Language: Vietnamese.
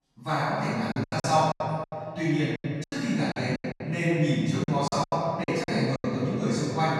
và có thể ngả lưng ra sau. Tuy nhiên, trước khi ngả ghế nên nhìn trước ngó sau để tránh ảnh hưởng tới những người xung quanh.